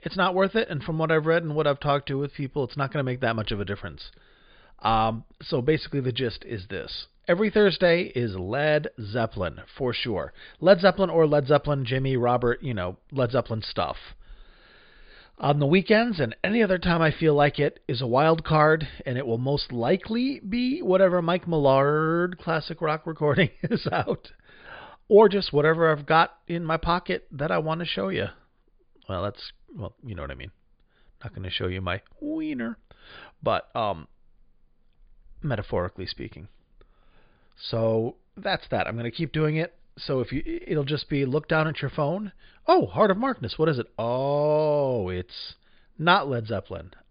it's not worth it. And from what I've read and what I've talked to with people, it's not going to make that much of a difference. Um, so basically, the gist is this every thursday is led zeppelin for sure led zeppelin or led zeppelin jimmy robert you know led zeppelin stuff on the weekends and any other time i feel like it is a wild card and it will most likely be whatever mike millard classic rock recording is out or just whatever i've got in my pocket that i want to show you well that's well you know what i mean not going to show you my wiener but um metaphorically speaking so that's that. I'm gonna keep doing it. So if you it'll just be look down at your phone. Oh, Heart of Markness, what is it? Oh, it's not Led Zeppelin,